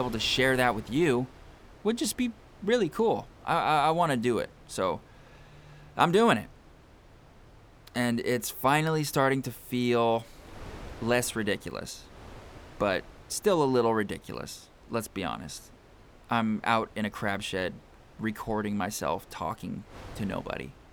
to share that with you would just be really cool. I, I, I want to do it, so I'm doing it. And it's finally starting to feel less ridiculous, but. Still a little ridiculous, let's be honest. I'm out in a crab shed recording myself talking to nobody.